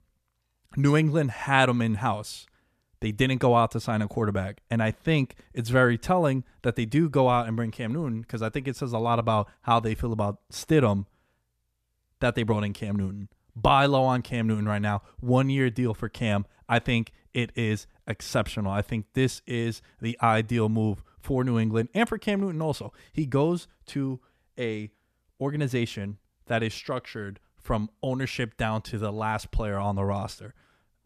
New England had him in house. They didn't go out to sign a quarterback. And I think it's very telling that they do go out and bring Cam Newton because I think it says a lot about how they feel about Stidham that they brought in Cam Newton. Buy low on Cam Newton right now. One year deal for Cam. I think. It is exceptional. I think this is the ideal move for New England and for Cam Newton also. He goes to a organization that is structured from ownership down to the last player on the roster.